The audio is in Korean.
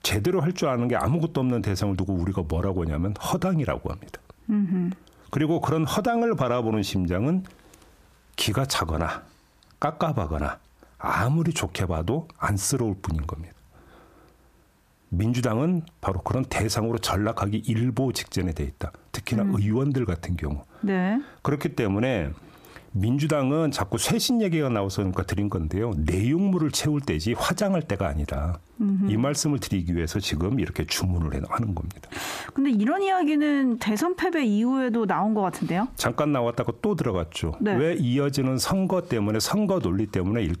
제대로 할줄 아는 게 아무것도 없는 대상을 두고 우리가 뭐라고 하냐면 허당이라고 합니다 그리고 그런 허당을 바라보는 심장은 기가 차거나 깝깝하거나 아무리 좋게 봐도 안쓰러울 뿐인 겁니다. 민주당은 바로 그런 대상으로 전락하기 일보 직전에 돼 있다. 특히나 음. 의원들 같은 경우. 네. 그렇기 때문에 민주당은 자꾸 쇄신 얘기가 나와서니까 그러니까 드린 건데요. 내용물을 채울 때지 화장할 때가 아니다. 이 음흠. 말씀을 드리기 위해서 지금 이렇게 주문을 하는 겁니다. 그런데 이런 이야기는 대선 패배 이후에도 나온 것 같은데요? 잠깐 나왔다고 또 들어갔죠. 네. 왜 이어지는 선거 때문에, 선거 논리 때문에